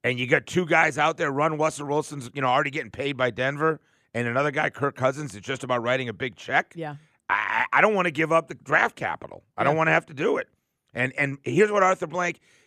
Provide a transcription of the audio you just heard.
and you got two guys out there run Russell Wilson's you know already getting paid by Denver, and another guy Kirk Cousins is just about writing a big check. Yeah, I I don't want to give up the draft capital. I yeah. don't want to have to do it. And, and here's what Arthur Blank,